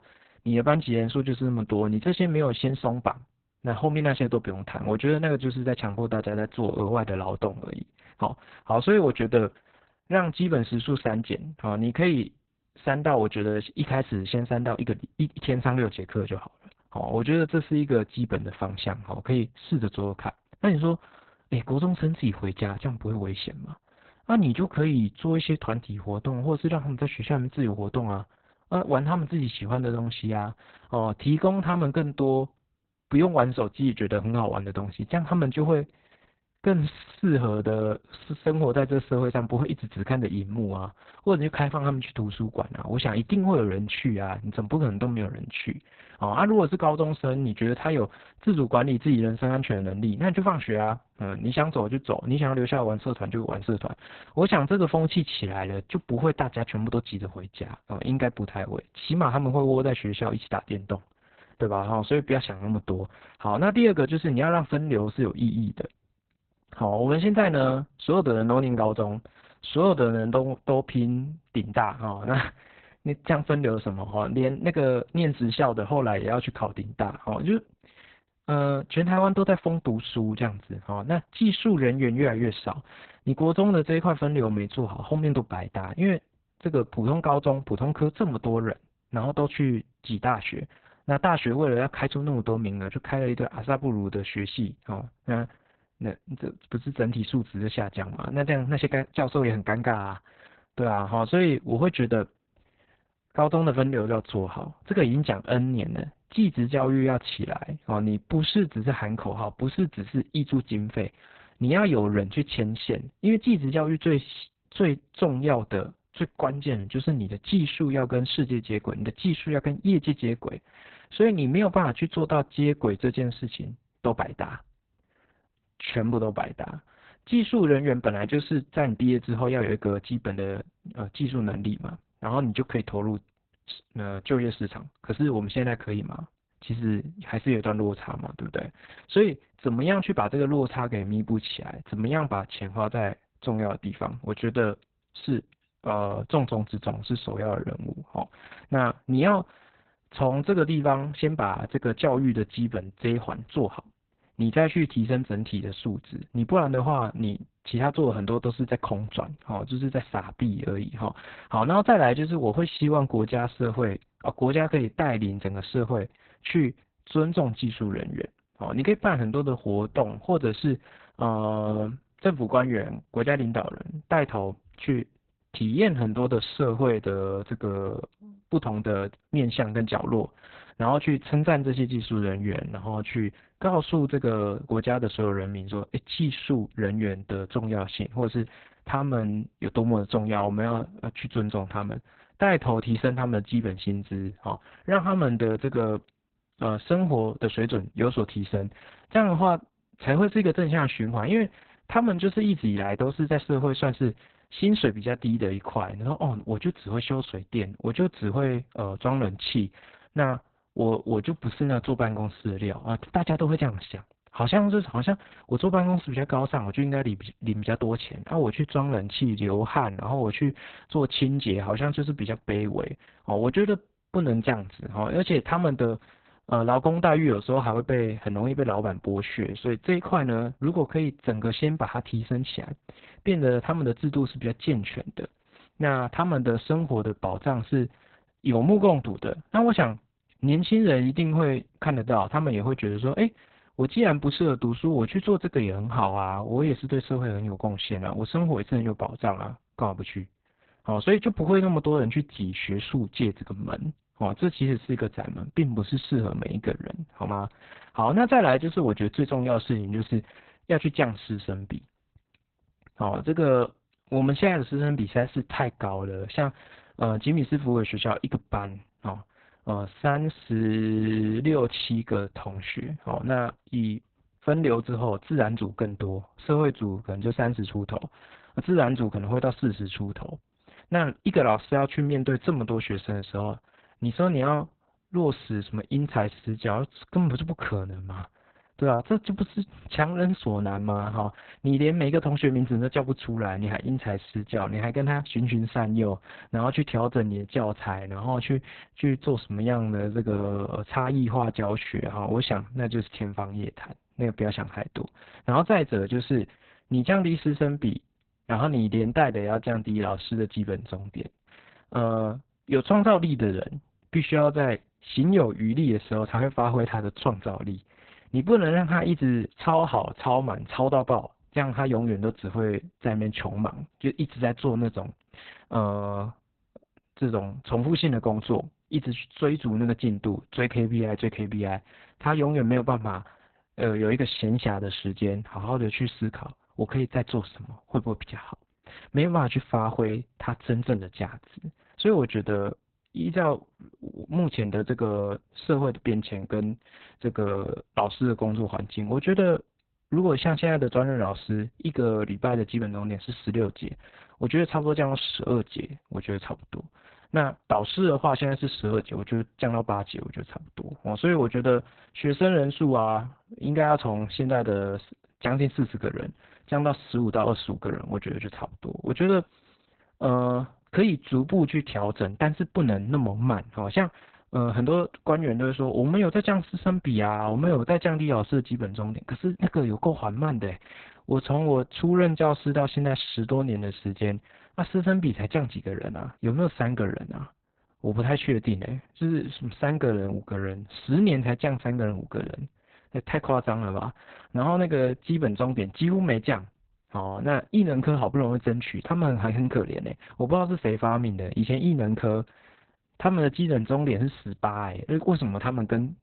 ，你的班级人数就是那么多，你这些没有先松绑，那后面那些都不用谈。我觉得那个就是在强迫大家在做额外的劳动而已。好好，所以我觉得让基本时数删减，好，你可以。三到，我觉得一开始先三到一个一一天上六节课就好了。哦，我觉得这是一个基本的方向。好，可以试着做,做看。那你说，哎、欸，国中生自己回家，这样不会危险吗？啊，你就可以做一些团体活动，或者是让他们在学校里面自由活动啊，啊，玩他们自己喜欢的东西啊，哦，提供他们更多不用玩手机也觉得很好玩的东西，这样他们就会。更适合的生生活在这社会上，不会一直只看着荧幕啊，或者就开放他们去图书馆啊，我想一定会有人去啊，你怎么不可能都没有人去？哦，那、啊、如果是高中生，你觉得他有自主管理自己人身安全的能力，那你就放学啊，嗯，你想走就走，你想要留下来玩社团就玩社团。我想这个风气起来了，就不会大家全部都急着回家哦、嗯，应该不太会，起码他们会窝在学校一起打电动，对吧？好、哦，所以不要想那么多。好，那第二个就是你要让分流是有意义的。好，我们现在呢，所有的人都念高中，所有的人都都拼顶大哈、哦。那那这样分流什么哈？连那个念职校的后来也要去考顶大哦。就呃，全台湾都在疯读书这样子、哦、那技术人员越来越少，你国中的这一块分流没做好，后面都白搭。因为这个普通高中普通科这么多人，然后都去挤大学，那大学为了要开出那么多名额，就开了一堆阿萨布鲁的学系哦。那那这不是整体数值就下降嘛？那这样那些干教授也很尴尬啊，对啊，好、哦，所以我会觉得高中的分流就要做好，这个已经讲 N 年了。技职教育要起来哦，你不是只是喊口号，不是只是挹住经费，你要有人去牵线。因为技职教育最最重要的、最关键的，就是你的技术要跟世界接轨，你的技术要跟业界接轨，所以你没有办法去做到接轨这件事情，都白搭。全部都白搭。技术人员本来就是在你毕业之后要有一个基本的呃技术能力嘛，然后你就可以投入呃就业市场。可是我们现在可以吗？其实还是有一段落差嘛，对不对？所以怎么样去把这个落差给弥补起来？怎么样把钱花在重要的地方？我觉得是呃重中之重，是首要的人物哈、哦，那你要从这个地方先把这个教育的基本这一环做好。你再去提升整体的素质，你不然的话，你其他做的很多都是在空转哦，就是在傻逼而已哈、哦。好，然后再来就是我会希望国家社会啊、哦，国家可以带领整个社会去尊重技术人员哦。你可以办很多的活动，或者是嗯、呃、政府官员、国家领导人带头去。体验很多的社会的这个不同的面向跟角落，然后去称赞这些技术人员，然后去告诉这个国家的所有人民说：“诶、欸，技术人员的重要性，或者是他们有多么的重要，我们要呃去尊重他们，带头提升他们的基本薪资，好、哦、让他们的这个呃生活的水准有所提升。这样的话才会是一个正向循环，因为他们就是一直以来都是在社会算是。”薪水比较低的一块，你说哦，我就只会修水电，我就只会呃装冷气，那我我就不是那坐办公室的料啊！大家都会这样想，好像就是好像我坐办公室比较高尚，我就应该领领比较多钱啊！我去装冷气流汗，然后我去做清洁，好像就是比较卑微哦。我觉得不能这样子哈、哦，而且他们的。呃，劳工待遇有时候还会被很容易被老板剥削，所以这一块呢，如果可以整个先把它提升起来，变得他们的制度是比较健全的，那他们的生活的保障是有目共睹的。那我想年轻人一定会看得到，他们也会觉得说，哎，我既然不适合读书，我去做这个也很好啊，我也是对社会很有贡献啊，我生活也是很有保障啊，干嘛不去？好，所以就不会那么多人去挤学术界这个门。哦，这其实是一个窄门，并不是适合每一个人，好吗？好，那再来就是我觉得最重要的事情，就是要去降师生比。哦，这个我们现在的师生比实在是太高了。像呃，吉米斯福尔学校一个班哦，呃，三十六七个同学哦，那以分流之后，自然组更多，社会组可能就三十出头，啊，自然组可能会到四十出头。那一个老师要去面对这么多学生的时候，你说你要落实什么因材施教，根本不就不可能嘛，对啊，这就不是强人所难吗？哈、哦，你连每一个同学名字都叫不出来，你还因材施教，你还跟他循循善诱，然后去调整你的教材，然后去去做什么样的这个差异化教学？哈、哦，我想那就是天方夜谭，那个不要想太多。然后再者就是你降低师生比，然后你连带的要降低老师的基本终点，呃，有创造力的人。必须要在行有余力的时候才会发挥他的创造力。你不能让他一直超好、超满、超到爆，这样他永远都只会在里面穷忙，就一直在做那种呃这种重复性的工作，一直去追逐那个进度、追 KPI、追 KPI。他永远没有办法呃有一个闲暇的时间，好好的去思考我可以再做什么，会不会比较好？没有办法去发挥他真正的价值。所以我觉得。依照目前的这个社会的变迁跟这个老师的工作环境，我觉得如果像现在的专任老师，一个礼拜的基本钟点是十六节，我觉得差不多降到十二节，我觉得差不多。那导师的话，现在是十二节，我觉得降到八节，我觉得差不多哦。所以我觉得学生人数啊，应该要从现在的将近四十个人降到十五到二十五个人，我觉得就差不多。我觉得，呃。可以逐步去调整，但是不能那么慢。好像，呃，很多官员都会说，我们有在降师生比啊，我们有在降低老师的基本终点。可是那个有够缓慢的。我从我初任教师到现在十多年的时间，那、啊、师生比才降几个人啊？有没有三个人啊？我不太确定诶，就是什么三个人、五个人，十年才降三个人、五个人，太夸张了吧？然后那个基本终点几乎没降。哦，那异能科好不容易争取，他们还很可怜呢。我不知道是谁发明的，以前异能科他们的基准终点是十八哎，为什么他们跟